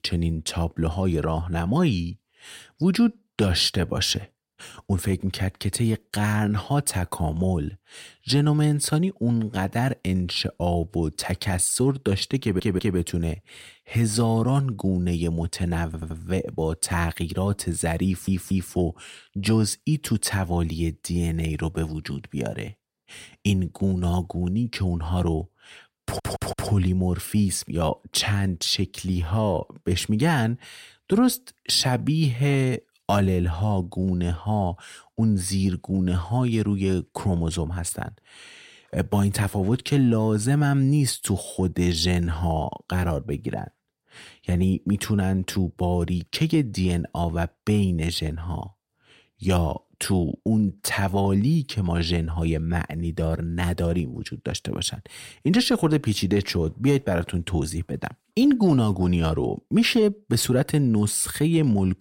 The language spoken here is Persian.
چنین تابلوهای راهنمایی وجود داشته باشه اون فکر میکرد که طی قرنها تکامل جنوم انسانی اونقدر انشعاب و تکسر داشته که بتونه هزاران گونه متنوع با تغییرات ظریف و جزئی تو توالی دی ای رو به وجود بیاره این گوناگونی که اونها رو پولیمورفیسم یا چند شکلی ها بهش میگن درست شبیه آلل ها گونه ها اون زیر گونه های روی کروموزوم هستند با این تفاوت که لازمم نیست تو خود ژن ها قرار بگیرن یعنی میتونن تو باریکه دی این و بین ها یا تو اون توالی که ما جنهای معنیدار نداریم وجود داشته باشن اینجا چه خورده پیچیده شد بیایید براتون توضیح بدم این گوناگونی ها رو میشه به صورت نسخه